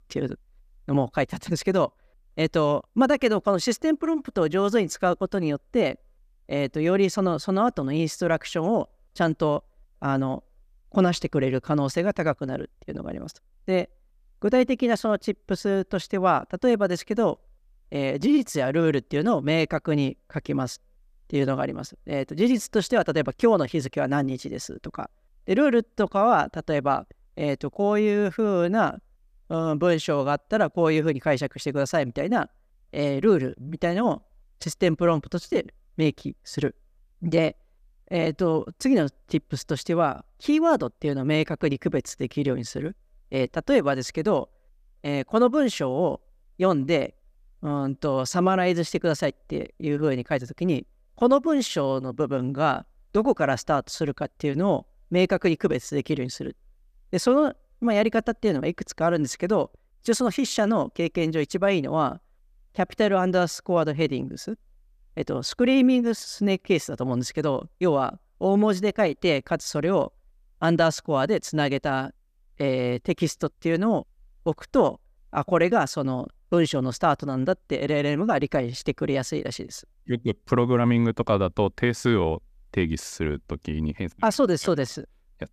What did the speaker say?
ていうのも書いてあったんですけど、えっ、ー、と、まあ、だけどこのシステムプロンプトを上手に使うことによって、えっ、ー、と、よりそのその後のインストラクションをちゃんと、あの、こななしててくくれるる可能性がが高くなるっていうのがありますで具体的なそのチップスとしては例えばですけど、えー、事実やルールっていうのを明確に書きますっていうのがあります、えー、と事実としては例えば今日の日付は何日ですとかでルールとかは例えば、えー、とこういうふうな文章があったらこういうふうに解釈してくださいみたいな、えー、ルールみたいなのをシステムプロンプとして明記する。でえー、と次のティップスとしては、キーワードっていうのを明確に区別できるようにする。えー、例えばですけど、えー、この文章を読んでうんと、サマライズしてくださいっていうふうに書いたときに、この文章の部分がどこからスタートするかっていうのを明確に区別できるようにする。でその、まあ、やり方っていうのがいくつかあるんですけど、一応その筆者の経験上、一番いいのは、キャピタルアンダースコアドヘディングスえっと、スクリーミングスネークケースだと思うんですけど要は大文字で書いてかつそれをアンダースコアでつなげた、えー、テキストっていうのを置くとあこれがその文章のスタートなんだって LLM が理解してくれやすいらしいですよくプログラミングとかだと定数を定義するときに変数あそうですそうです